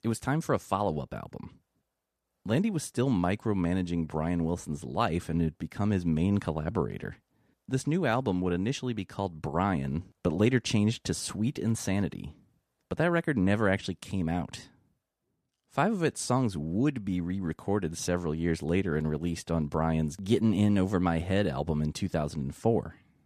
it was time for a follow up album. Landy was still micromanaging Brian Wilson's life and had become his main collaborator. This new album would initially be called Brian, but later changed to Sweet Insanity. But that record never actually came out. Five of its songs would be re recorded several years later and released on Brian's Getting In Over My Head album in 2004.